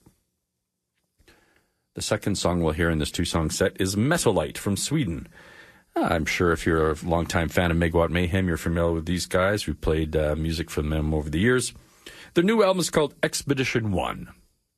The second song we'll hear in this two song set is Metallite from Sweden. I'm sure if you're a longtime fan of Megawatt Mayhem, you're familiar with these guys. We played uh, music from them over the years. Their new album is called Expedition One.